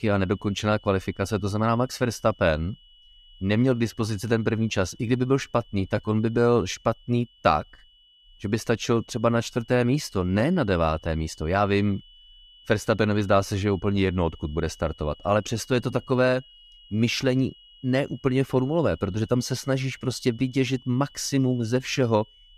a nedokončená kvalifikace, to znamená Max Verstappen neměl k dispozici ten první čas. I kdyby byl špatný, tak on by byl špatný tak, že by stačil třeba na čtvrté místo, ne na deváté místo. Já vím, Verstappenovi zdá se, že je úplně jedno, odkud bude startovat, ale přesto je to takové myšlení ne úplně formulové, protože tam se snažíš prostě vyděžit maximum ze všeho,